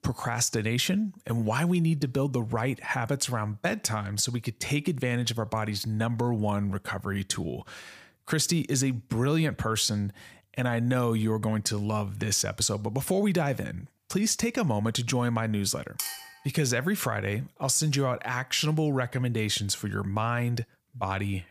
procrastination and why we need to build the right habits around bedtime so we could take advantage of our body's number one recovery tool. Christy is a brilliant person, and I know you're going to love this episode. But before we dive in, please take a moment to join my newsletter. Because every Friday, I'll send you out actionable recommendations for your mind, body,